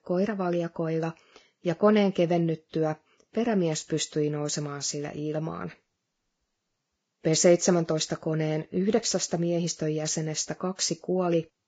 koiravaliakoilla ja koneen kevennyttyä perämies pystyi nousemaan sillä ilmaan. P-17 koneen yhdeksästä miehistön jäsenestä kaksi kuoli